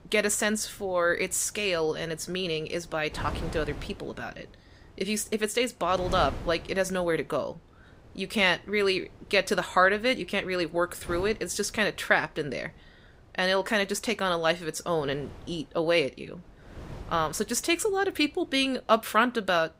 get a sense for its scale and its meaning is by talking to other people about it. If you if it stays bottled up, like it has nowhere to go, you can't really get to the heart of it. You can't really work through it. It's just kind of trapped in there, and it'll kind of just take on a life of its own and eat away at you. Um, so it just takes a lot of people being upfront about